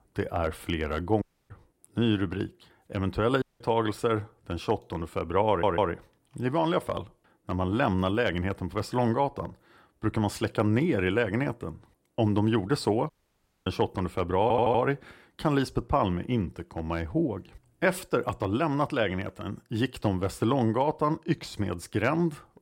det är flera gånger. Ny rubrik Eventuella iakttagelser den 28 februari I vanliga fall, när man lämnar lägenheten på Västerlånggatan, brukar man släcka ner i lägenheten. Om de gjorde så den 28 februari kan Lisbeth Palme inte komma ihåg. Efter att ha lämnat lägenheten gick de Västerlånggatan, Yxmedsgränd